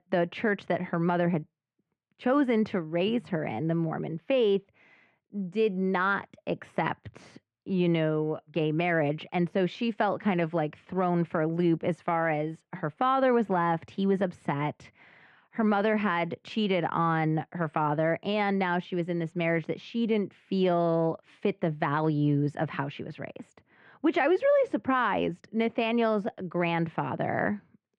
the church that her mother had Chosen to raise her in the Mormon faith, did not accept, you know, gay marriage. And so she felt kind of like thrown for a loop as far as her father was left. He was upset. Her mother had cheated on her father. And now she was in this marriage that she didn't feel fit the values of how she was raised, which I was really surprised. Nathaniel's grandfather.